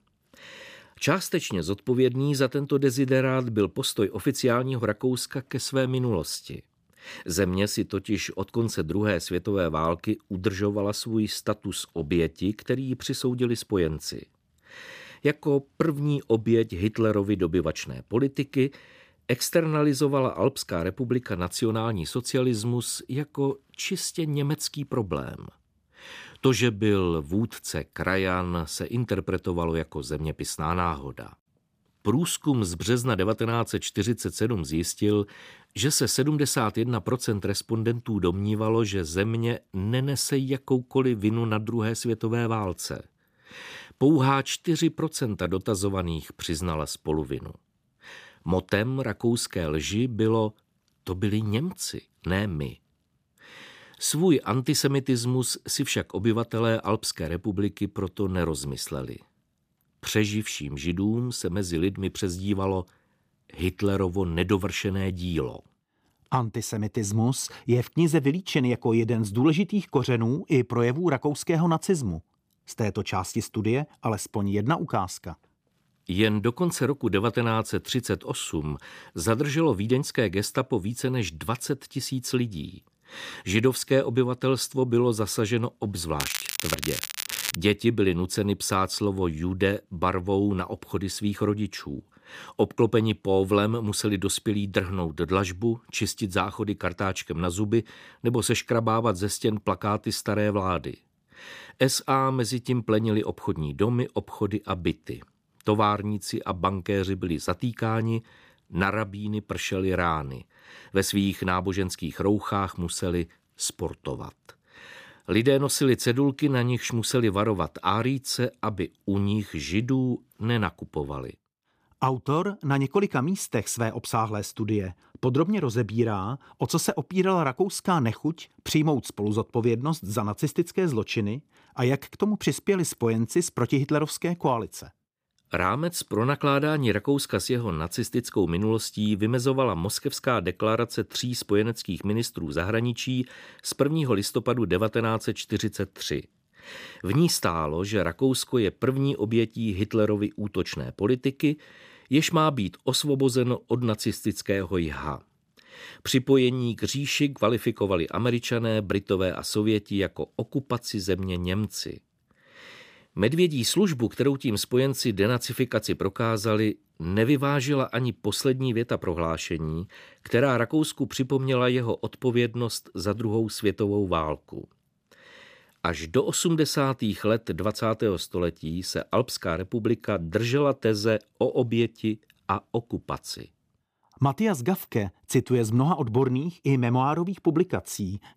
Částečně zodpovědný za tento desiderát byl postoj oficiálního Rakouska ke své minulosti. Země si totiž od konce druhé světové války udržovala svůj status oběti, který ji přisoudili spojenci jako první oběť Hitlerovy dobyvačné politiky externalizovala Alpská republika nacionální socialismus jako čistě německý problém. To, že byl vůdce krajan, se interpretovalo jako zeměpisná náhoda. Průzkum z března 1947 zjistil, že se 71% respondentů domnívalo, že země nenese jakoukoliv vinu na druhé světové válce. Pouhá 4% dotazovaných přiznala spoluvinu. Motem rakouské lži bylo: To byli Němci, ne my. Svůj antisemitismus si však obyvatelé Alpské republiky proto nerozmysleli. Přeživším Židům se mezi lidmi přezdívalo Hitlerovo nedovršené dílo. Antisemitismus je v knize vylíčen jako jeden z důležitých kořenů i projevů rakouského nacismu. Z této části studie alespoň jedna ukázka. Jen do konce roku 1938 zadrželo vídeňské gestapo více než 20 tisíc lidí. Židovské obyvatelstvo bylo zasaženo obzvlášť tvrdě. Děti byly nuceny psát slovo jude barvou na obchody svých rodičů. Obklopeni povlem po museli dospělí drhnout dlažbu, čistit záchody kartáčkem na zuby nebo seškrabávat ze stěn plakáty staré vlády. SA mezi tím plenili obchodní domy, obchody a byty. Továrníci a bankéři byli zatýkáni, na rabíny pršeli rány. Ve svých náboženských rouchách museli sportovat. Lidé nosili cedulky, na nichž museli varovat áríce, aby u nich židů nenakupovali. Autor na několika místech své obsáhlé studie podrobně rozebírá, o co se opírala rakouská nechuť přijmout spoluzodpovědnost za nacistické zločiny a jak k tomu přispěli spojenci z protihitlerovské koalice. Rámec pro nakládání Rakouska s jeho nacistickou minulostí vymezovala moskevská deklarace tří spojeneckých ministrů zahraničí z 1. listopadu 1943. V ní stálo, že Rakousko je první obětí Hitlerovy útočné politiky, Jež má být osvobozeno od nacistického jiha. Připojení k říši kvalifikovali Američané, Britové a Sověti jako okupaci země Němci. Medvědí službu, kterou tím spojenci denacifikaci prokázali, nevyvážila ani poslední věta prohlášení, která Rakousku připomněla jeho odpovědnost za druhou světovou válku. Až do 80. let 20. století se Alpská republika držela teze o oběti a okupaci. Matias Gavke cituje z mnoha odborných i memoárových publikací,